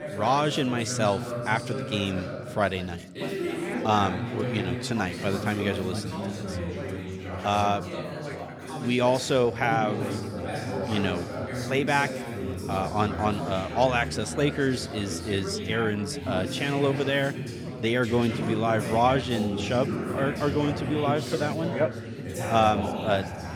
Raj and myself after the game Friday night, um, or you know tonight. By the time you guys are listening to this, uh, we also have you know playback uh, on on uh, All Access Lakers is is Aaron's uh, channel over there they are going to be live raj and shub are, are going to be live for Correct. that one yep um, uh,